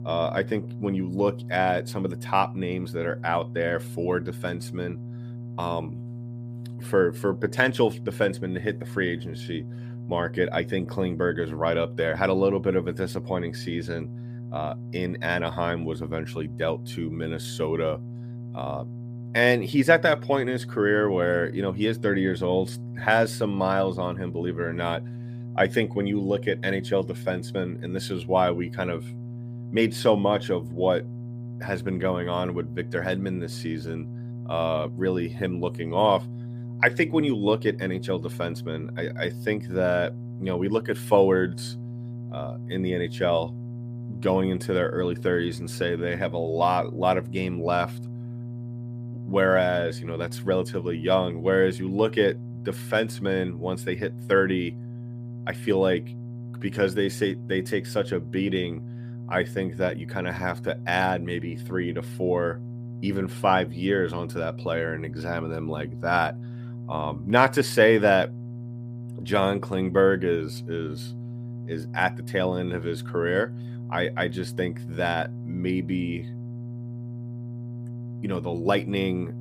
I think when you look at some of the top names that are out there for defensemen, um, for for potential defensemen to hit the free agency market, I think Klingberg is right up there. Had a little bit of a disappointing season uh in Anaheim was eventually dealt to Minnesota uh and he's at that point in his career where you know he is thirty years old, has some miles on him, believe it or not. I think when you look at NHL defensemen, and this is why we kind of made so much of what has been going on with Victor Hedman this season, uh, really him looking off. I think when you look at NHL defensemen, I, I think that you know we look at forwards uh, in the NHL going into their early thirties and say they have a lot, lot of game left. Whereas you know that's relatively young. Whereas you look at defensemen, once they hit thirty, I feel like because they say they take such a beating, I think that you kind of have to add maybe three to four, even five years onto that player and examine them like that. Um, not to say that John Klingberg is is is at the tail end of his career. I I just think that maybe you know the lightning